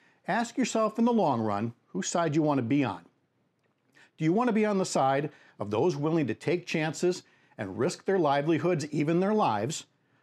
Ask yourself in the long run whose side you want to be on. Do you want to be on the side of those willing to take chances? And risk their livelihoods, even their lives,